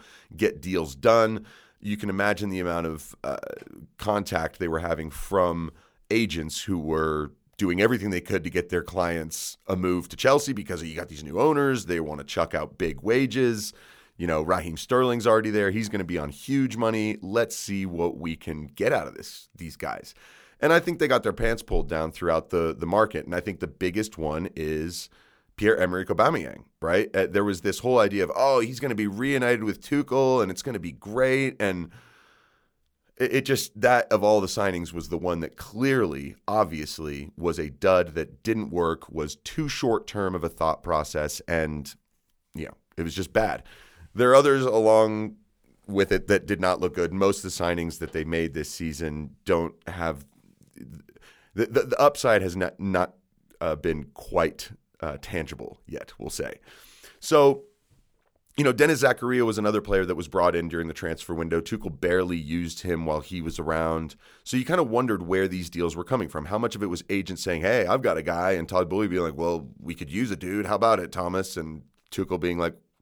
get deals done. You can imagine the amount of uh, contact they were having from agents who were doing everything they could to get their clients a move to Chelsea because you got these new owners, they want to chuck out big wages. You know, Raheem Sterling's already there, he's going to be on huge money. Let's see what we can get out of this these guys. And I think they got their pants pulled down throughout the the market. And I think the biggest one is Pierre Emery Aubameyang, right? There was this whole idea of, oh, he's going to be reunited with Tuchel and it's going to be great. And it, it just, that of all the signings was the one that clearly, obviously, was a dud that didn't work, was too short term of a thought process. And, you know, it was just bad. There are others along with it that did not look good. Most of the signings that they made this season don't have. The, the, the upside has not, not uh, been quite uh, tangible yet, we'll say. So, you know, Dennis Zacharia was another player that was brought in during the transfer window. Tuchel barely used him while he was around. So you kind of wondered where these deals were coming from. How much of it was agents saying, hey, I've got a guy, and Todd Bowie being like, well, we could use a dude. How about it, Thomas? And Tuchel being like,